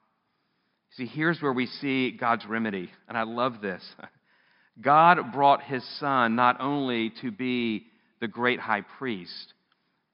See, here's where we see God's remedy, and I love this. God brought his son not only to be the great high priest,